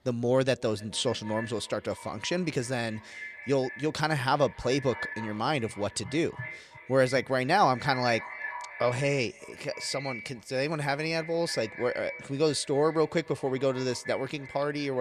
the more that those social norms will start to function because then you'll you'll kind of have a playbook in your mind of what to do whereas like right now i'm kind of like oh hey someone can does anyone have any ad bowls like where can we go to the store real quick before we go to this networking party or